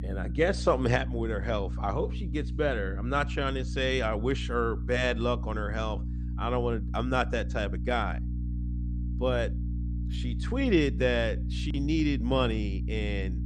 and I guess something happened with her health I hope she gets better I'm not trying to say I wish her bad luck on her health I don't want to I'm not that type of guy but she tweeted that she needed money, and